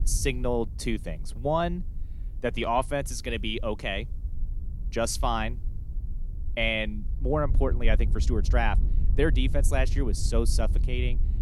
signaled two things. One, that the offense is going to be okay, just fine. And more importantly, I think for Stewart's draft, their defense last year was so suffocating.